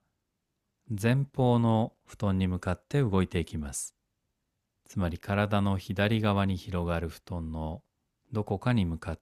前方の布団に向かって動いていきます。つまり体の左側に広がる布団のどこかに向か